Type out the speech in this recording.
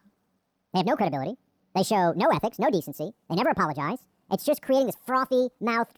They have no credibility. They show no ethics, no decency. They never apologize. It's just creating this frothy-mouthed